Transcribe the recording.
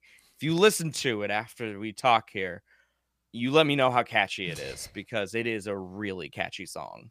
If you listen to it after we talk here, you let me know how catchy it is. Because it is a really catchy song.